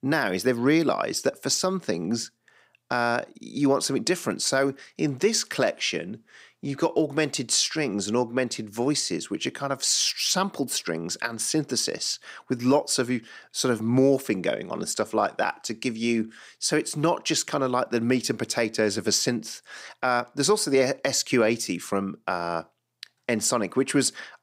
now is they've realised that for some things uh, you want something different. So in this collection you've got augmented strings and augmented voices which are kind of st- sampled strings and synthesis with lots of sort of morphing going on and stuff like that to give you so it's not just kind of like the meat and potatoes of a synth. Uh, there's also the SQ80 from uh Sonic, which was